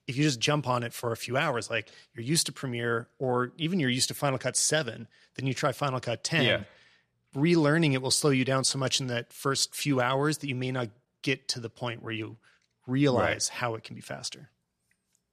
if you just jump on it for a few hours. Like you're used to Premiere or even you're used to Final Cut 7, then you try Final Cut 10. Yeah. Relearning it will slow you down so much in that first few hours that you may not get to the point where you realize right. how it can be faster.